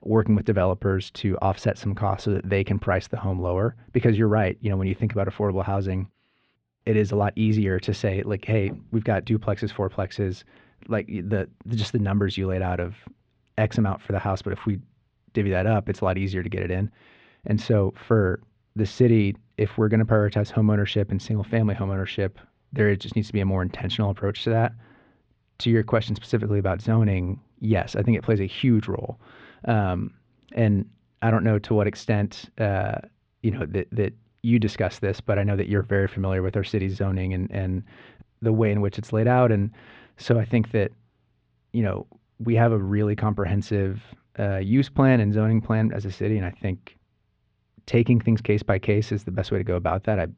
working with developers to offset some costs so that they can price the home lower. Because you're right, you know, when you think about affordable housing, it is a lot easier to say, like, hey, we've got duplexes, fourplexes, like the just the numbers you laid out of X amount for the house, but if we Divvy that up; it's a lot easier to get it in. And so, for the city, if we're going to prioritize homeownership and single-family homeownership, there just needs to be a more intentional approach to that. To your question specifically about zoning, yes, I think it plays a huge role. Um, and I don't know to what extent uh, you know that, that you discuss this, but I know that you're very familiar with our city's zoning and and the way in which it's laid out. And so, I think that you know we have a really comprehensive. Uh, use plan and zoning plan as a city, and I think taking things case by case is the best way to go about that. I,